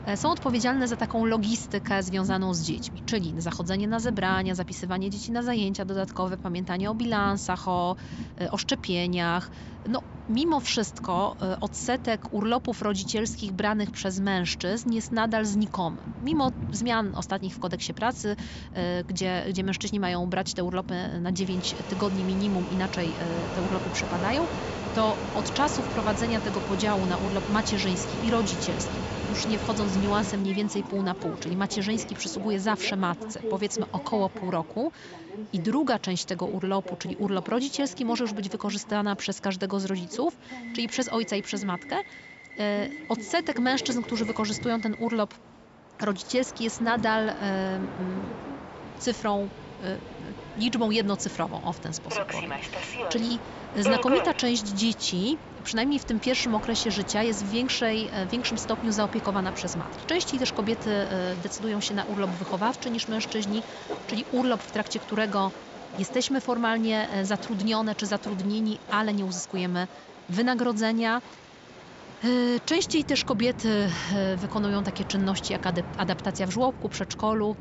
są odpowiedzialne za taką logistykę związaną z dziećmi, czyli zachodzenie na zebrania, zapisywanie dzieci na zajęcia, dodatkowe pamiętanie o bilansach, o, o szczepieniach, no. Mimo wszystko odsetek urlopów rodzicielskich branych przez mężczyzn jest nadal znikomy. Mimo zmian ostatnich w kodeksie pracy, gdzie, gdzie mężczyźni mają brać te urlopy na 9 tygodni minimum, inaczej te urlopy przepadają, to od czasu wprowadzenia tego podziału na urlop macierzyński i rodzicielski, już nie wchodząc z niuansem mniej więcej pół na pół czyli macierzyński przysługuje zawsze matce, powiedzmy około pół roku. I druga część tego urlopu, czyli urlop rodzicielski, może już być wykorzystana przez każdego z rodziców czyli przez ojca i przez matkę. Odsetek mężczyzn, którzy wykorzystują ten urlop rodzicielski, jest nadal um, cyfrą. Liczbą jednocyfrową, o w ten sposób powiem. Czyli znakomita część dzieci, przynajmniej w tym pierwszym okresie życia, jest w, większej, w większym stopniu zaopiekowana przez matki. Częściej też kobiety decydują się na urlop wychowawczy niż mężczyźni, czyli urlop, w trakcie którego jesteśmy formalnie zatrudnione czy zatrudnieni, ale nie uzyskujemy wynagrodzenia. Częściej też kobiety wykonują takie czynności jak adaptacja w żłobku, przedszkolu.